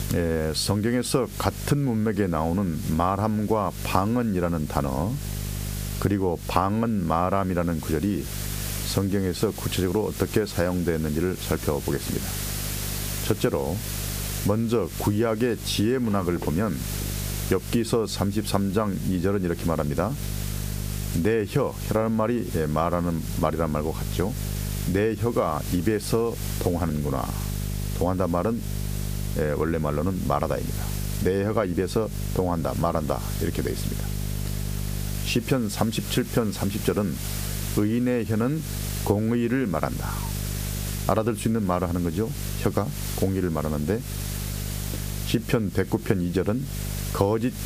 성경에서 같은 문맥에 나오는 말함과 방언이라는 단어 그리고 방언 말함이라는 구절이 성경에서 구체적으로 어떻게 사용되었는지를 살펴보겠습니다. 첫째로 먼저 구약의 지혜 문학을 보면 엽기서 33장 2절은 이렇게 말합니다. "내 혀, 혀라는 말이 말하는 말이란 말과 같죠. 내 혀가 입에서 동하는구나. 동한다 말은 원래 말로는 말하다입니다. 내 혀가 입에서 동한다 말한다 이렇게 되어 있습니다. 시편 37편 30절은 의인의 혀는 공의를 말한다. 알아들을 수 있는 말을 하는 거죠. 혀가." 공의를 말하는데 시편 109편 2절은